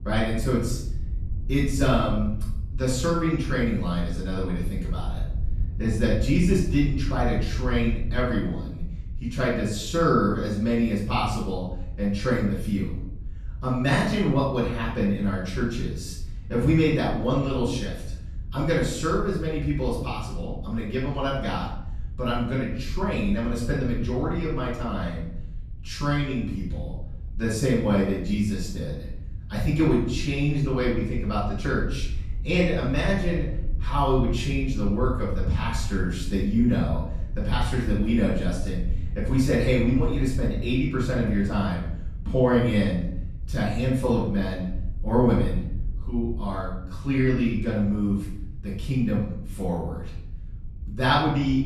right? And so, it's it's um, the serving training line is another way to think about it. Is that Jesus didn't try to train everyone he tried to serve as many as possible and train the few imagine what would happen in our churches if we made that one little shift i'm going to serve as many people as possible i'm going to give them what i've got but i'm going to train i'm going to spend the majority of my time training people the same way that jesus did i think it would change the way we think about the church and imagine How it would change the work of the pastors that you know, the pastors that we know, Justin, if we said, hey, we want you to spend 80% of your time pouring in to a handful of men or women who are clearly going to move the kingdom forward. That would be